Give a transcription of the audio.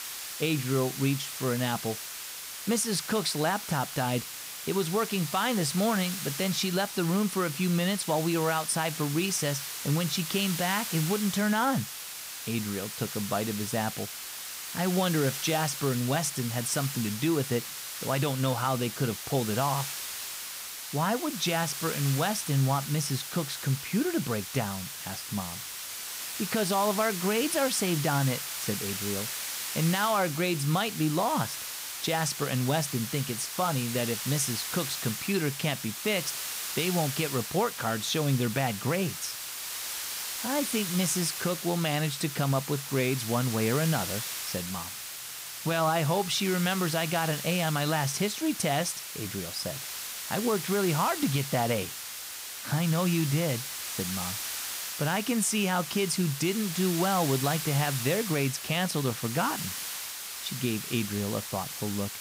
Adriel reached for an apple. Mrs. Cook's laptop died. It was working fine this morning, but then she left the room for a few minutes while we were outside for recess, and when she came back, it wouldn't turn on. Adriel took a bite of his apple. I wonder if Jasper and Weston had something to do with it, though I don't know how they could have pulled it off. Why would Jasper and Weston want Mrs. Cook's computer to break down? asked Mom. Because all of our grades are saved on it, said Adriel, and now our grades might be lost. Jasper and Weston think it's funny that if Mrs. Cook's computer can't be fixed, they won't get report cards showing their bad grades. I think Mrs. Cook will manage to come up with grades one way or another, said Mom. Well, I hope she remembers I got an A on my last history test, Adriel said. I worked really hard to get that A. I know you did, said Mom. But I can see how kids who didn't do well would like to have their grades canceled or forgotten. She gave Adriel a thoughtful look.